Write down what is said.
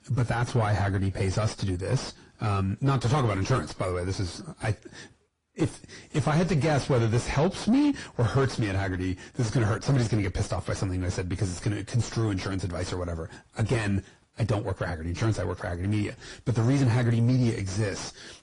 but that's why Haggerty pays us to do this. Um, not to talk about insurance, by the way. This is, I, if if I had to guess whether this helps me or hurts me at Haggerty, this is going to hurt. Somebody's going to get pissed off by something I said because it's going to construe insurance advice or whatever. Again, I don't work for Haggerty Insurance. I work for Haggerty Media. But the reason Haggerty Media exists